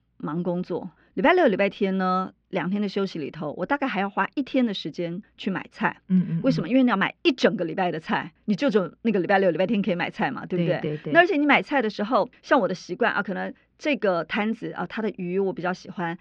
忙工作，礼拜六、礼拜天呢两天的休息里头，我大概还要花一天的时间去买菜。嗯,嗯嗯。为什么？因为你要买一整个礼拜的菜，你就只有那个礼拜六、礼拜天可以买菜嘛，对不对？对对,对。那而且你买菜的时候，像我的习惯啊，可能。这个摊子啊，它的鱼我比较喜欢